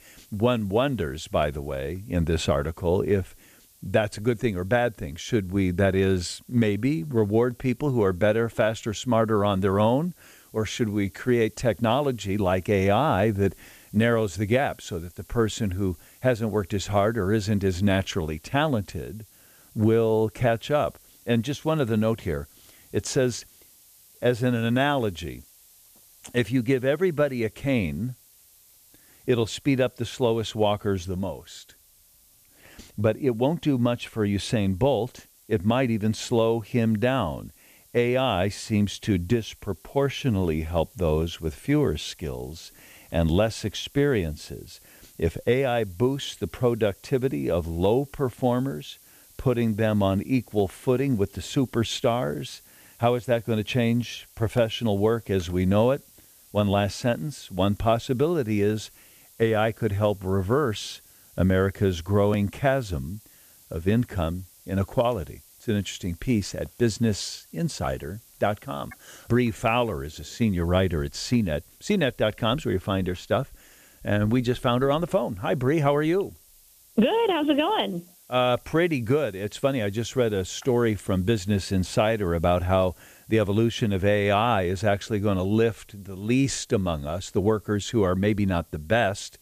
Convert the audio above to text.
One wonders, by the way, in this article, if. That's a good thing or bad thing. Should we, that is, maybe reward people who are better, faster, smarter on their own? Or should we create technology like AI that narrows the gap so that the person who hasn't worked as hard or isn't as naturally talented will catch up? And just one other note here it says, as an analogy, if you give everybody a cane, it'll speed up the slowest walkers the most. But it won't do much for Usain Bolt. It might even slow him down. AI seems to disproportionately help those with fewer skills and less experiences. If AI boosts the productivity of low performers, putting them on equal footing with the superstars, how is that going to change professional work as we know it? One last sentence. One possibility is AI could help reverse. America's growing chasm of income inequality. It's an interesting piece at BusinessInsider.com. Bree Fowler is a senior writer at CNET. CNET.com is where you find her stuff, and we just found her on the phone. Hi, Bree. How are you? Good. How's it going? Uh, pretty good. It's funny. I just read a story from Business Insider about how the evolution of AI is actually going to lift the least among us, the workers who are maybe not the best.